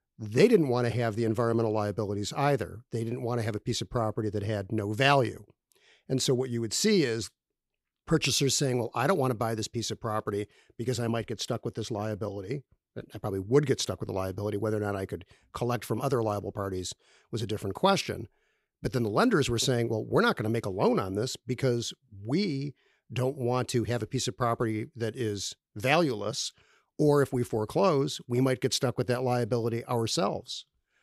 they didn't want to have the environmental liabilities either. They didn't want to have a piece of property that had no value. And so what you would see is purchasers saying, Well, I don't want to buy this piece of property because I might get stuck with this liability. I probably would get stuck with the liability, whether or not I could collect from other liable parties was a different question. But then the lenders were saying, Well, we're not going to make a loan on this because we don't want to have a piece of property that is valueless, or if we foreclose, we might get stuck with that liability ourselves.